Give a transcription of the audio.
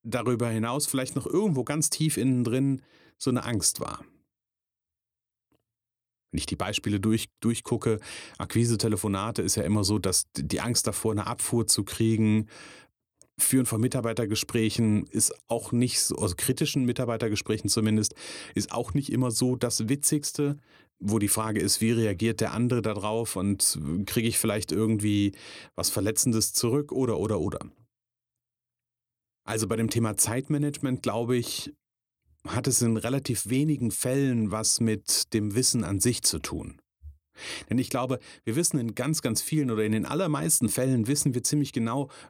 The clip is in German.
darüber hinaus vielleicht noch irgendwo ganz tief innen drin so eine Angst war. Wenn ich die Beispiele durch, durchgucke, Akquise, Telefonate, ist ja immer so, dass die Angst davor, eine Abfuhr zu kriegen, Führen von Mitarbeitergesprächen ist auch nicht so, aus also kritischen Mitarbeitergesprächen zumindest, ist auch nicht immer so das Witzigste, wo die Frage ist, wie reagiert der andere darauf und kriege ich vielleicht irgendwie was Verletzendes zurück oder oder oder. Also bei dem Thema Zeitmanagement, glaube ich, hat es in relativ wenigen Fällen was mit dem Wissen an sich zu tun. Denn ich glaube, wir wissen in ganz, ganz vielen oder in den allermeisten Fällen wissen wir ziemlich genau,